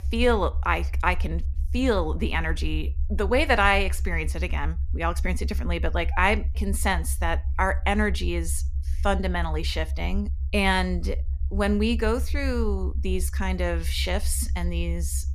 feel i I can feel the energy. The way that I experience it, again, we all experience it differently, but like I can sense that our energy is fundamentally shifting. And when we go through these kind of shifts and these